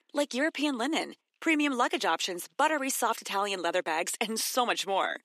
like European linen, premium luggage options, buttery soft Italian leather bags, and so much more.